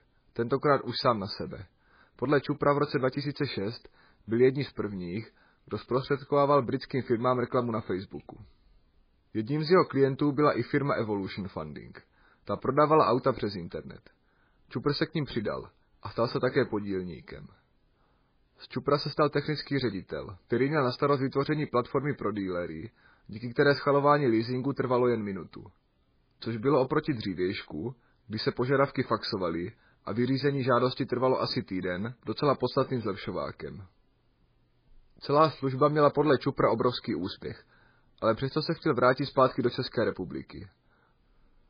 tentokrát už sám na sebe. Podle Čupra v roce 2006 byl jedním z prvních, kdo zprostředkovával britským firmám reklamu na Facebooku. Jedním z jeho klientů byla i firma Evolution Funding. Ta prodávala auta přes internet. Čupr se k ním přidal a stal se také podílníkem. Z Čupra se stal technický ředitel, který měl na starost vytvoření platformy pro dílery, díky které schalování leasingu trvalo jen minutu. Což bylo oproti dřívějšku, kdy se požadavky faxovaly a vyřízení žádosti trvalo asi týden, docela podstatným zlepšovákem. Celá služba měla podle Čupra obrovský úspěch, ale přesto se chtěl vrátit zpátky do České republiky.